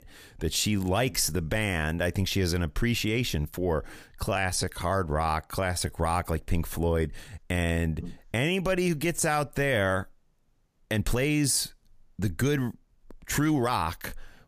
that she likes the band. I think she has an appreciation for classic hard rock, classic rock like Pink Floyd and anybody who gets out there and plays the good true rock